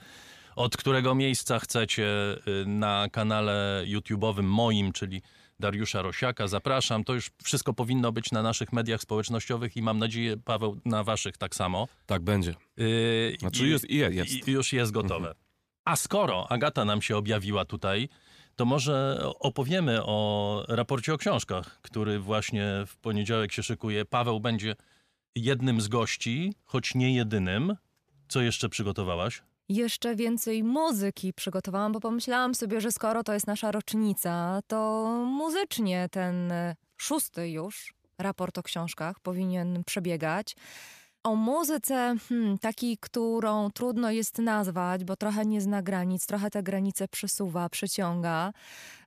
od którego miejsca chcecie, na kanale YouTubeowym moim, czyli Dariusza Rosiaka. Zapraszam. To już wszystko powinno być na naszych mediach społecznościowych i mam nadzieję, Paweł, na waszych tak samo. Tak będzie. Yy, znaczy już, jest. już jest gotowe. Mhm. A skoro Agata nam się objawiła tutaj. To może opowiemy o raporcie o książkach, który właśnie w poniedziałek się szykuje. Paweł będzie jednym z gości, choć nie jedynym. Co jeszcze przygotowałaś? Jeszcze więcej muzyki przygotowałam, bo pomyślałam sobie, że skoro to jest nasza rocznica, to muzycznie ten szósty już raport o książkach powinien przebiegać. O muzyce hmm, takiej, którą trudno jest nazwać, bo trochę nie zna granic, trochę te granice przesuwa, przyciąga.